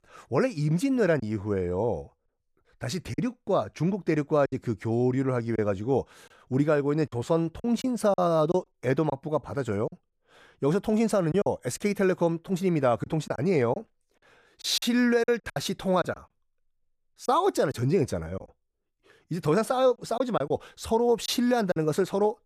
원래 임진왜란 이후에요. 다시 대륙과 중국 대륙과 이제 그 교류를 하기 위해서 가지고 우리가 알고 있는 조선 통신사도 에도 막부가 받아줘요. 여기서 통신사는요. SK 텔레콤 통신입니다. 그 통신 아니에요. 신뢰를 다시 통하자. 싸웠잖아요. 전쟁했잖아요. 이제 더 이상 싸우, 싸우지 말고 서로 신뢰한다는 것을 서로